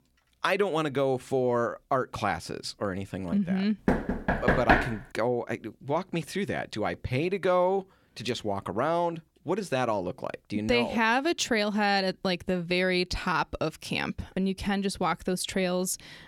I don't want to go for art classes or anything like mm-hmm. that, but I can go. Walk me through that. Do I pay to go to just walk around? What does that all look like? Do you know? They have a trailhead at like the very top of camp, and you can just walk those trails.